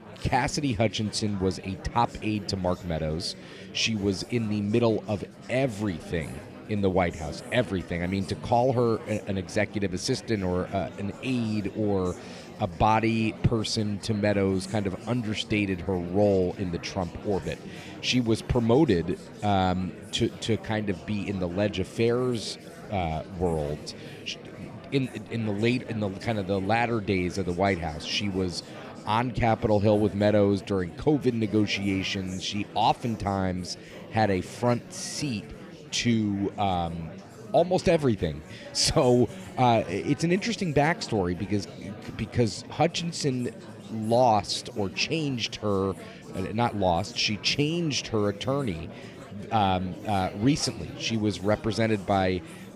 Cassidy Hutchinson was a top aide to Mark Meadows. She was in the middle of everything in the White House. Everything. I mean, to call her an executive assistant or uh, an aide or a body person to Meadows kind of understated her role in the Trump orbit. She was promoted um, to to kind of be in the ledge affairs. World in in the late in the kind of the latter days of the White House, she was on Capitol Hill with Meadows during COVID negotiations. She oftentimes had a front seat to um, almost everything. So uh, it's an interesting backstory because because Hutchinson. Lost or changed her, uh, not lost. She changed her attorney um, uh, recently. She was represented by